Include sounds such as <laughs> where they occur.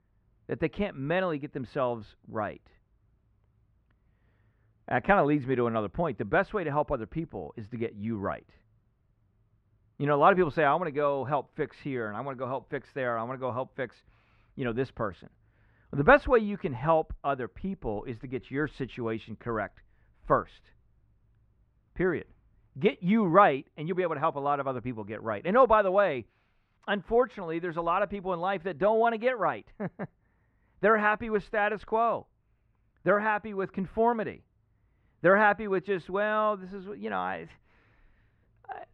that they can't mentally get themselves right and that kind of leads me to another point the best way to help other people is to get you right you know a lot of people say i want to go help fix here and i want to go help fix there and i want to go help fix you know this person well, the best way you can help other people is to get your situation correct first Period. Get you right, and you'll be able to help a lot of other people get right. And oh, by the way, unfortunately, there's a lot of people in life that don't want to get right. <laughs> They're happy with status quo. They're happy with conformity. They're happy with just well, this is you know, I I,